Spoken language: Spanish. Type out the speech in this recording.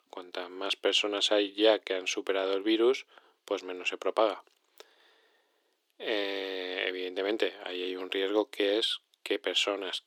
cuantas más personas hay ya que han superado el virus pues menos se propaga eh, evidentemente ahí hay un riesgo que es que personas